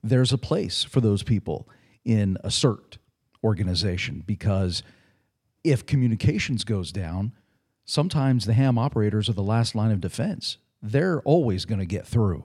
there's a place for those people in a cert organization because if communications goes down, Sometimes the ham operators are the last line of defense. They're always going to get through